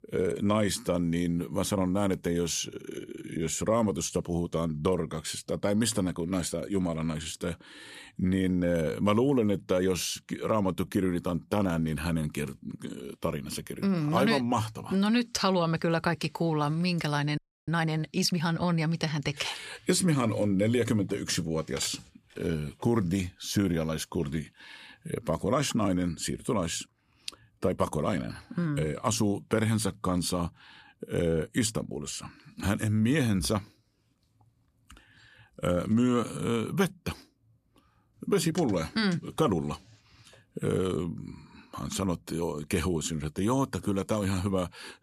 Naista, niin mä sanon näin, että jos, jos raamatusta puhutaan Dorkaksista tai mistä näistä Jumalan naisista, niin mä luulen, että jos raamattu kirjoitetaan tänään, niin hänen tarinansa kirjoitetaan. Mm, no Aivan mahtavaa. No nyt haluamme kyllä kaikki kuulla, minkälainen nainen Ismihan on ja mitä hän tekee. Ismihan on 41-vuotias kurdi, syyrialaiskurdi, pakolaisnainen, siirtolais tai pakolainen, mm. asuu perhensä kanssa Istanbulissa. Hän en miehensä myö vettä, vesipulleja mm. kadulla. Hän sanoi, jo, että joo, että kyllä tämä on ihan hyvä,